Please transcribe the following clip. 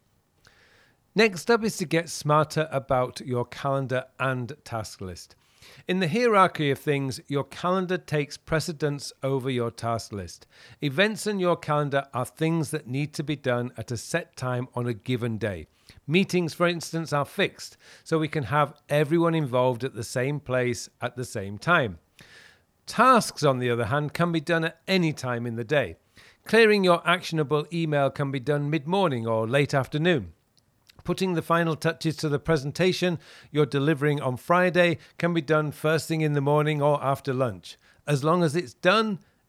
next up is to get smarter about your calendar and task list in the hierarchy of things your calendar takes precedence over your task list events in your calendar are things that need to be done at a set time on a given day meetings for instance are fixed so we can have everyone involved at the same place at the same time Tasks, on the other hand, can be done at any time in the day. Clearing your actionable email can be done mid morning or late afternoon. Putting the final touches to the presentation you're delivering on Friday can be done first thing in the morning or after lunch. As long as it's done,